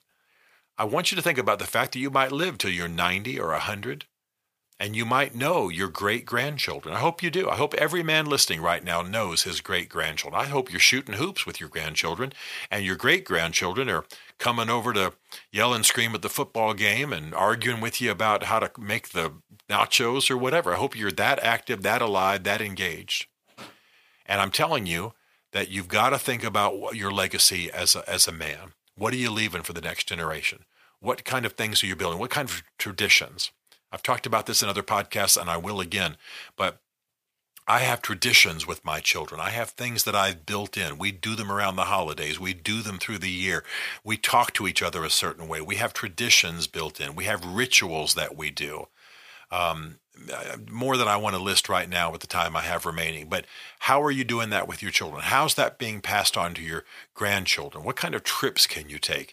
I want you to think about the fact that you might live till you're 90 or 100, and you might know your great grandchildren. I hope you do. I hope every man listening right now knows his great grandchildren. I hope you're shooting hoops with your grandchildren, and your great grandchildren are coming over to yell and scream at the football game and arguing with you about how to make the nachos or whatever. I hope you're that active, that alive, that engaged. And I'm telling you, that you've got to think about what your legacy as a, as a man. What are you leaving for the next generation? What kind of things are you building? What kind of traditions? I've talked about this in other podcasts and I will again, but I have traditions with my children. I have things that I've built in. We do them around the holidays, we do them through the year. We talk to each other a certain way. We have traditions built in, we have rituals that we do. Um, more than I want to list right now with the time I have remaining. But how are you doing that with your children? How's that being passed on to your grandchildren? What kind of trips can you take?